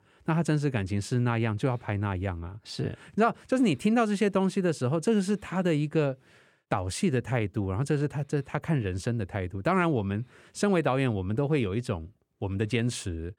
。那他真实感情是那样，就要拍那样啊。是，你知道，就是你听到这些东西的时候，这个是他的一个导戏的态度，然后这是他这他看人生的态度。当然，我们身为导演，我们都会有一种。”我们的坚持